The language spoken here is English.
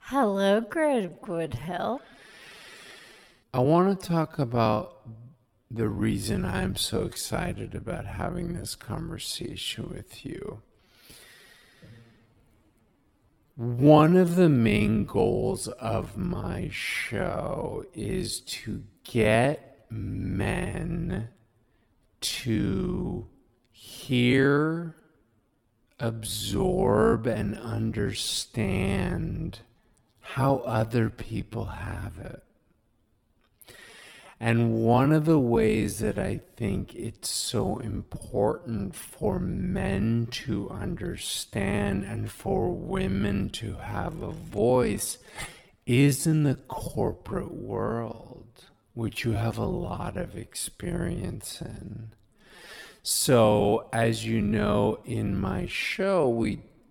Hello, Greg Woodhill. I wanna talk about the reason I'm so excited about having this conversation with you. One of the main goals of my show is to get men to hear, absorb and understand how other people have it. And one of the ways that I think it's so important for men to understand and for women to have a voice is in the corporate world, which you have a lot of experience in. So as you know in my show, we